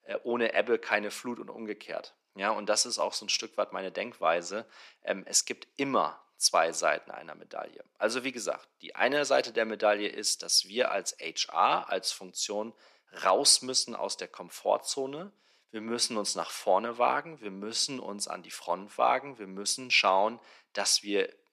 ohne Ebbe keine Flut und umgekehrt. Ja, und das ist auch so ein Stück weit meine Denkweise. Es gibt immer Zwei Seiten einer Medaille. Also wie gesagt, die eine Seite der Medaille ist, dass wir als HR, als Funktion raus müssen aus der Komfortzone. Wir müssen uns nach vorne wagen, wir müssen uns an die Front wagen, wir müssen schauen, dass wir